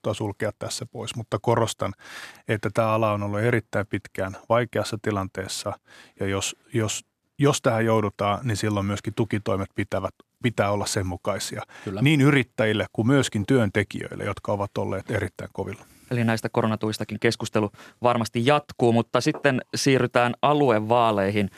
sulkea tässä pois. Mutta korostan, että tämä ala on ollut erittäin pitkään vaikeassa tilanteessa. Ja jos, jos, jos tähän joudutaan, niin silloin myöskin tukitoimet pitävät, pitää olla sen mukaisia Kyllä. niin yrittäjille kuin myöskin työntekijöille, jotka ovat olleet erittäin kovilla. Eli näistä koronatuistakin keskustelu varmasti jatkuu, mutta sitten siirrytään aluevaaleihin.